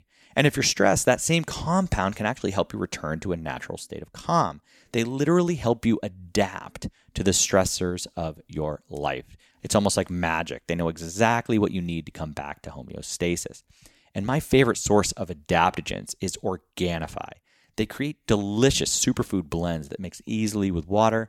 and if you're stressed that same compound can actually help you return to a natural state of calm they literally help you adapt to the stressors of your life it's almost like magic they know exactly what you need to come back to homeostasis and my favorite source of adaptogens is organifi they create delicious superfood blends that mix easily with water